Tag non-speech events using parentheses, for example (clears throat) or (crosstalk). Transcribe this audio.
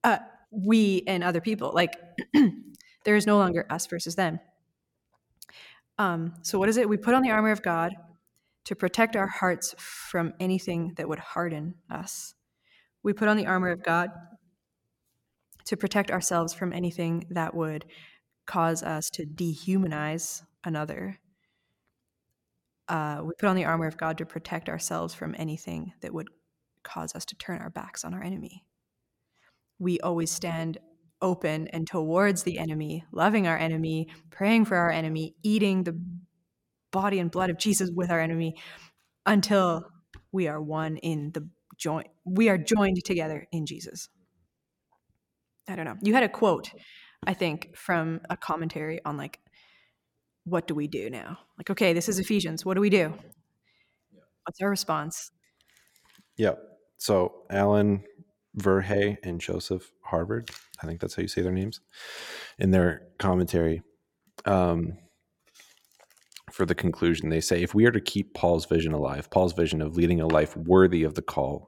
uh, we and other people, like (clears throat) there is no longer us versus them. Um, so, what is it? We put on the armor of God to protect our hearts from anything that would harden us. We put on the armor of God to protect ourselves from anything that would cause us to dehumanize another. Uh, we put on the armor of God to protect ourselves from anything that would cause us to turn our backs on our enemy. We always stand open and towards the enemy, loving our enemy, praying for our enemy, eating the body and blood of Jesus with our enemy until we are one in the joint. We are joined together in Jesus. I don't know. You had a quote, I think, from a commentary on like, what do we do now? Like, okay, this is Ephesians. What do we do? What's our response? Yeah. So, Alan. Verhey and Joseph Harvard, I think that's how you say their names, in their commentary. Um, for the conclusion, they say if we are to keep Paul's vision alive, Paul's vision of leading a life worthy of the call